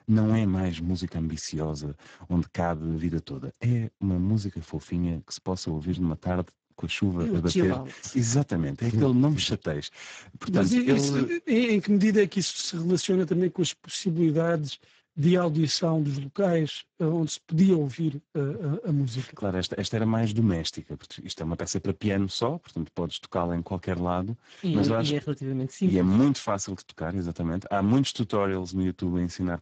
não é mais música ambiciosa onde cabe a vida toda é uma música fofinha que se possa ouvir numa tarde com a chuva é o a bater chill out. exatamente é que ele não chateis portanto em que medida é que isso se relaciona também com as possibilidades de audição dos locais onde se podia ouvir a, a, a música. Claro, esta, esta era mais doméstica, porque isto é uma peça para piano só, portanto podes tocá em qualquer lado e, mas é, eu acho e é relativamente simples. E é muito fácil de tocar, exatamente. Há muitos tutorials no YouTube a ensinar